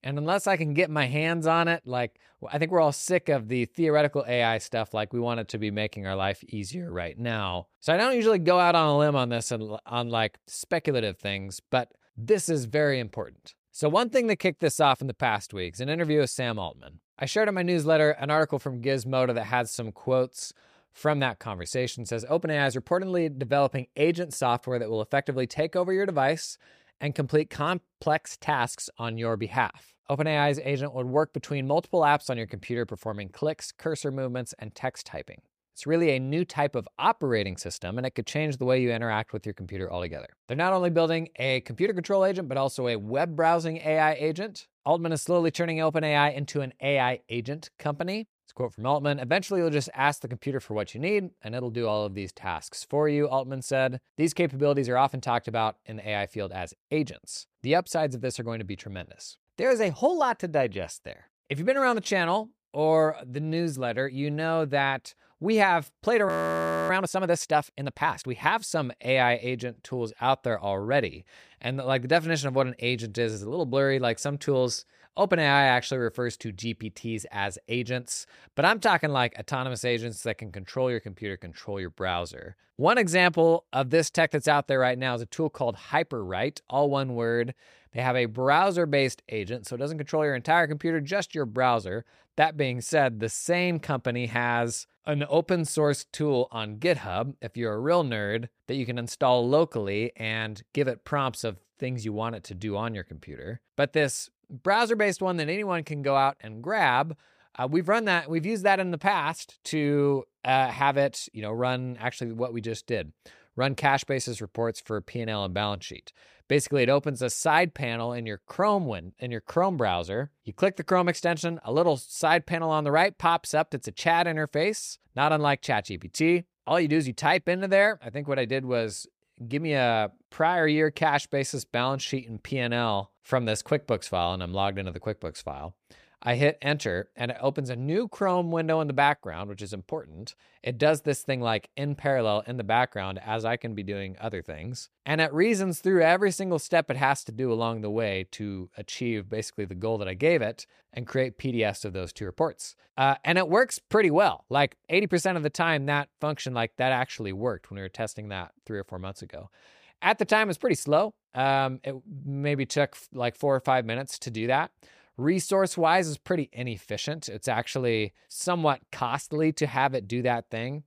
And unless I can get my hands on it, like, I think we're all sick of the theoretical AI stuff, like, we want it to be making our life easier right now. So, I don't usually go out on a limb on this and on like speculative things, but this is very important. So, one thing that kicked this off in the past weeks an interview with Sam Altman. I shared in my newsletter an article from Gizmodo that has some quotes from that conversation. It says OpenAI is reportedly developing agent software that will effectively take over your device. And complete complex tasks on your behalf. OpenAI's agent would work between multiple apps on your computer, performing clicks, cursor movements, and text typing. It's really a new type of operating system, and it could change the way you interact with your computer altogether. They're not only building a computer control agent, but also a web browsing AI agent. Altman is slowly turning OpenAI into an AI agent company. It's a quote from Altman, eventually you'll just ask the computer for what you need and it'll do all of these tasks for you, Altman said. These capabilities are often talked about in the AI field as agents. The upsides of this are going to be tremendous. There is a whole lot to digest there. If you've been around the channel or the newsletter, you know that we have played around with some of this stuff in the past. We have some AI agent tools out there already. And the, like the definition of what an agent is is a little blurry like some tools OpenAI actually refers to GPTs as agents, but I'm talking like autonomous agents that can control your computer, control your browser. One example of this tech that's out there right now is a tool called HyperWrite, all one word. They have a browser based agent, so it doesn't control your entire computer, just your browser. That being said, the same company has an open source tool on GitHub, if you're a real nerd, that you can install locally and give it prompts of things you want it to do on your computer. But this Browser-based one that anyone can go out and grab. Uh, we've run that. We've used that in the past to uh, have it, you know, run. Actually, what we just did, run cash basis reports for P and L and balance sheet. Basically, it opens a side panel in your Chrome win in your Chrome browser. You click the Chrome extension. A little side panel on the right pops up. It's a chat interface, not unlike ChatGPT. All you do is you type into there. I think what I did was. Give me a prior year cash basis balance sheet and P&L from this QuickBooks file and I'm logged into the QuickBooks file. I hit enter and it opens a new Chrome window in the background, which is important. It does this thing like in parallel in the background as I can be doing other things. And it reasons through every single step it has to do along the way to achieve basically the goal that I gave it and create PDFs of those two reports. Uh, and it works pretty well. Like 80% of the time, that function, like that actually worked when we were testing that three or four months ago. At the time, it was pretty slow. Um, it maybe took like four or five minutes to do that resource wise is pretty inefficient it's actually somewhat costly to have it do that thing